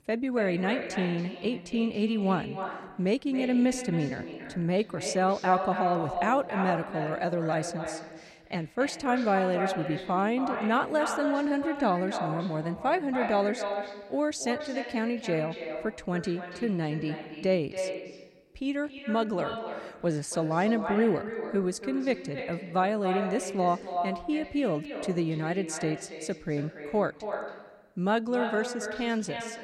February 19, 1881, making it a misdemeanor to make or sell alcohol without a medical or other license and first time violators would be fined not less than $100 nor more than $500 or sent to the county jail for 20 to 90 days peter mugler was a salina brewer who was convicted of violating this law and he appealed to the united states supreme court mugler versus kansas